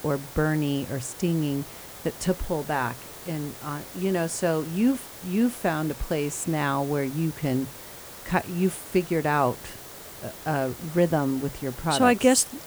or burny or stinging, that to pull back and uh, you know, so you've you found a place now where you can cut, you figured out a, a rhythm with your product. So I guess